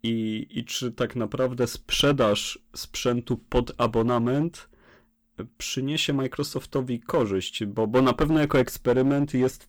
i, i czy tak naprawdę sprzedaż sprzętu pod abonament... Przyniesie Microsoftowi korzyść, bo, bo na pewno, jako eksperyment, jest